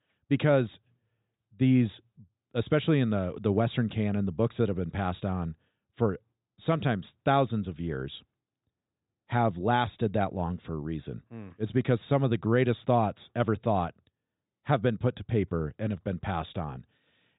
because these, especially in the the Western canon, the books that have been passed on for sometimes thousands of years. Have lasted that long for a reason. Mm. It's because some of the greatest thoughts ever thought have been put to paper and have been passed on.